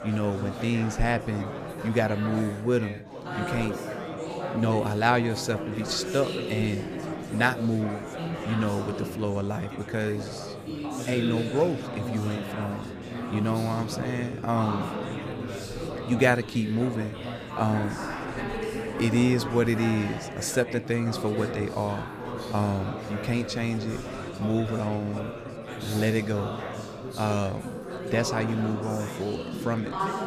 you know when things happen you gotta move with them you can't you no know, allow yourself to be stuck and not move you know with the flow of life because ain't no growth if you ain't flowing you know what i'm saying um you gotta keep moving um it is what it is accepting things for what they are um you can't change it move it on let it go um that's how you move on for from it.